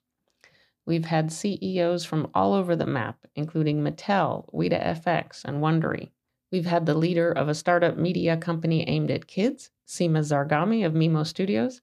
We've had CEOs from all over the map, including Mattel, Wida FX, and Wondery. We've had the leader of a startup media company aimed at kids, Sima Zargami of Mimo Studios.